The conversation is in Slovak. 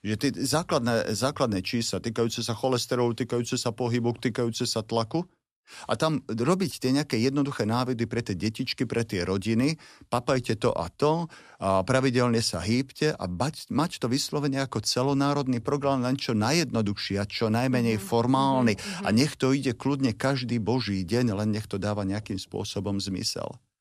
že tie základné, základné čísla, týkajúce sa cholesterolu, týkajúce sa pohybok, týkajúce sa tlaku, a tam robiť tie nejaké jednoduché návydy pre tie detičky, pre tie rodiny, papajte to a to, a pravidelne sa hýbte a bať, mať to vyslovene ako celonárodný program, len čo najjednoduchší a čo najmenej formálny a nech to ide kľudne každý boží deň, len nech to dáva nejakým spôsobom zmysel